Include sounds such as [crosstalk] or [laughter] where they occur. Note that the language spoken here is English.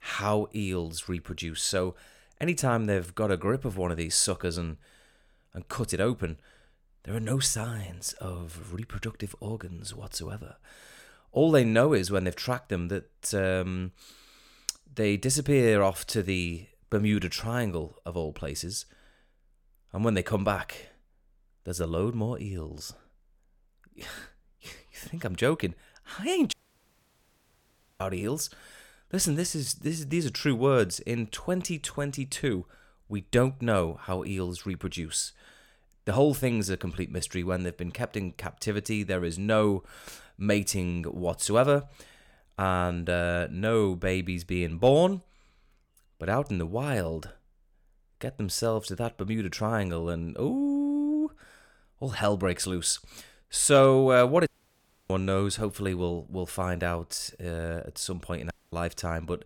how eels reproduce, so any time they've got a grip of one of these suckers and and cut it open, there are no signs of reproductive organs whatsoever. All they know is when they've tracked them that um, they disappear off to the Bermuda Triangle of all places, and when they come back, there's a load more eels. [laughs] you think I'm joking? I ain't joking. about eels. Listen, this is this is, these are true words. In 2022, we don't know how eels reproduce. The whole thing's a complete mystery when they've been kept in captivity, there is no mating whatsoever and uh, no babies being born. But out in the wild, get themselves to that Bermuda Triangle and ooh, all hell breaks loose. So, uh, what it's one knows. Hopefully, we'll we'll find out uh, at some point in lifetime. But